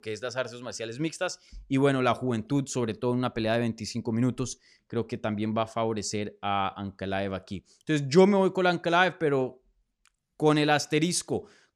que es las artes marciales mixtas y bueno la juventud sobre todo en una pelea de 25 minutos creo que también va a favorecer a anev aquí entonces yo me voy con anclave pero con el asterisco